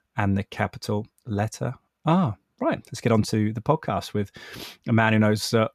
and the capital letter ah right let's get on to the podcast with a man who knows uh,